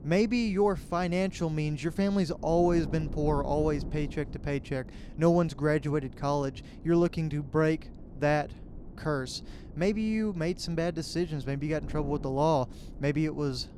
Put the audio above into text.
Maybe your financial means, your family's always been poor, always paycheck to paycheck. No one's graduated college. You're looking to break that curse. Maybe you made some bad decisions. Maybe you got in trouble with the law. Maybe it was